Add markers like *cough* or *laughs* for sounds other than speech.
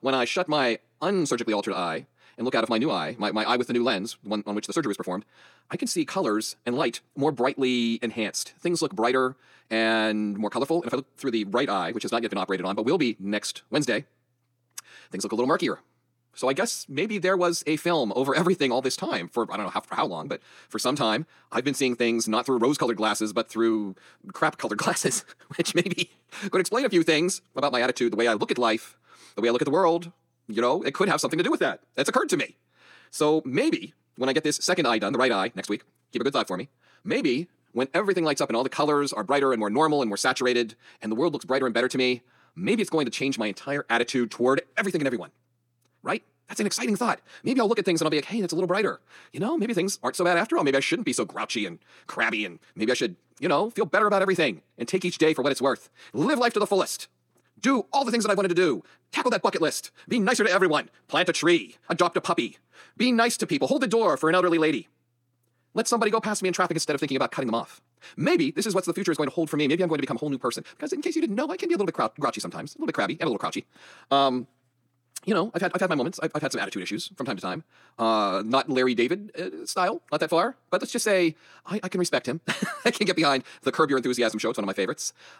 when I shut my unsurgically altered eye and look out of my new eye, my, my eye with the new lens, the one on which the surgery was performed, I can see colors and light more brightly enhanced. Things look brighter and more colorful. And if I look through the right eye which has not yet been operated on but will be next Wednesday things look a little murkier so i guess maybe there was a film over everything all this time for i don't know how for how long but for some time i've been seeing things not through rose colored glasses but through crap colored glasses which maybe could explain a few things about my attitude the way i look at life the way I look at the world, you know, it could have something to do with that. That's occurred to me. So maybe when I get this second eye done, the right eye, next week, keep a good thought for me. Maybe when everything lights up and all the colors are brighter and more normal and more saturated, and the world looks brighter and better to me, maybe it's going to change my entire attitude toward everything and everyone. Right? That's an exciting thought. Maybe I'll look at things and I'll be like, hey, that's a little brighter. You know, maybe things aren't so bad after all. Maybe I shouldn't be so grouchy and crabby. And maybe I should, you know, feel better about everything and take each day for what it's worth. Live life to the fullest. Do all the things that I've wanted to do. Tackle that bucket list. Be nicer to everyone. Plant a tree. Adopt a puppy. Be nice to people. Hold the door for an elderly lady. Let somebody go past me in traffic instead of thinking about cutting them off. Maybe this is what the future is going to hold for me. Maybe I'm going to become a whole new person. Because in case you didn't know, I can be a little bit crouch- grouchy sometimes, a little bit crabby, and a little crouchy. Um, you know, I've had I've had my moments. I've, I've had some attitude issues from time to time. Uh, not Larry David uh, style, not that far. But let's just say I I can respect him. *laughs* I can get behind the Curb Your Enthusiasm show. It's one of my favorites.